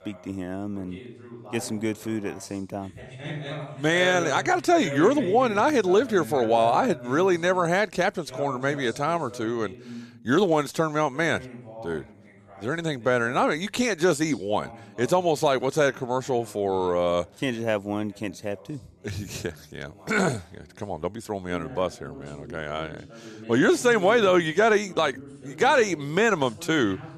to him and get some good food at the same time. Man, I got to tell you, you're the one, and I had lived here for a while. I had really never had Captain's Corner, maybe a time or two, and you're the one that's turned me out, man, dude. Is there anything better? And I mean, you can't just eat one. It's almost like what's that a commercial for? Uh, can't just have one. Can't just have two. yeah, yeah. yeah. Come on, don't be throwing me under the bus here, man. Okay, I. Well, you're the same way though. You got to eat like you got to eat minimum two,